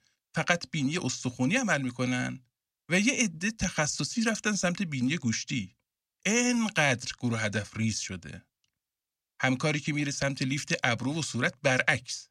فقط بینی استخونی عمل میکنن و یه عده تخصصی رفتن سمت بینی گوشتی انقدر گروه هدف ریز شده همکاری که میره سمت لیفت ابرو و صورت برعکس